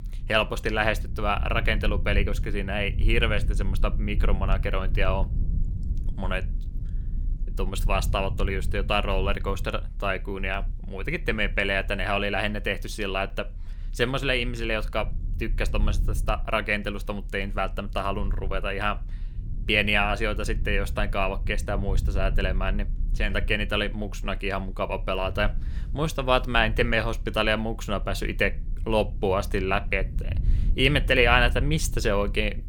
helposti lähestyttävä rakentelupeli, koska siinä ei hirveästi semmoista mikromanagerointia ole. Monet Tuommoiset vastaavat oli just jotain rollercoaster tai ja muitakin temeä pelejä, että nehän oli lähinnä tehty sillä, että semmoisille ihmisille, jotka tykkäsivät tästä rakentelusta, mutta ei nyt välttämättä halun ruveta ihan pieniä asioita sitten jostain kaavakkeesta ja muista säätelemään, niin sen takia niitä oli muksunakin ihan mukava pelata. Ja muista vaan, että mä en hospitalia muksuna päässyt itse loppuun asti läpi, ihmettelin aina, että mistä se oikein